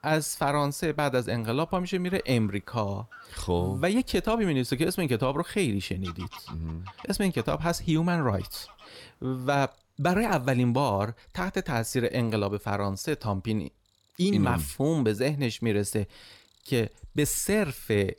از فرانسه بعد از انقلاب ها میشه میره امریکا خب و یه کتابی مینویسه که اسم این کتاب رو خیلی شنیدید امه. اسم این کتاب هست human rights و برای اولین بار تحت تاثیر انقلاب فرانسه تامپین این اینم. مفهوم به ذهنش میرسه که به صرف